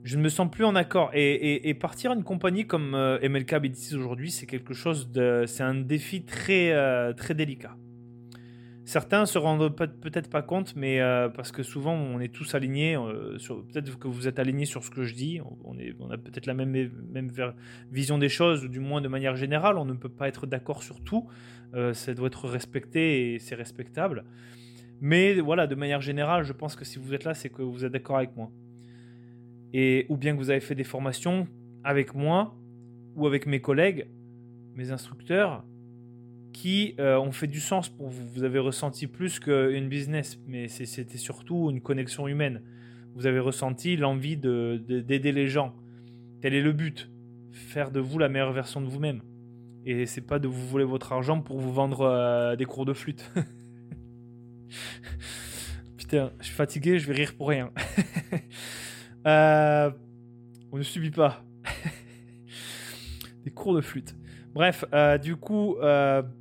je ne me sens plus en accord. Et, et, et partir à une compagnie comme MLK BDC aujourd'hui, c'est quelque chose de c'est un défi très, très délicat. Certains ne se rendent peut-être pas compte, mais euh, parce que souvent on est tous alignés. Euh, sur, peut-être que vous êtes alignés sur ce que je dis. On, est, on a peut-être la même, même vision des choses, ou du moins de manière générale. On ne peut pas être d'accord sur tout. Euh, ça doit être respecté et c'est respectable. Mais voilà, de manière générale, je pense que si vous êtes là, c'est que vous êtes d'accord avec moi. Et, ou bien que vous avez fait des formations avec moi, ou avec mes collègues, mes instructeurs qui euh, ont fait du sens pour vous. Vous avez ressenti plus qu'une business, mais c'était surtout une connexion humaine. Vous avez ressenti l'envie de, de, d'aider les gens. Tel est le but, faire de vous la meilleure version de vous-même. Et ce n'est pas de vous voler votre argent pour vous vendre euh, des cours de flûte. Putain, je suis fatigué, je vais rire pour rien. euh, on ne subit pas des cours de flûte. Bref, euh, du coup... Euh,